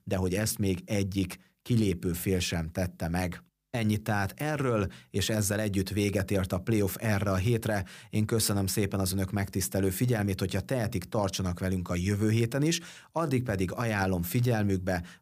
de hogy ezt még egyik kilépő fél sem tette meg. Ennyit tehát erről, és ezzel együtt véget ért a playoff erre a hétre. Én köszönöm szépen az önök megtisztelő figyelmét, hogyha tehetik, tartsanak velünk a jövő héten is. Addig pedig ajánlom figyelmükbe,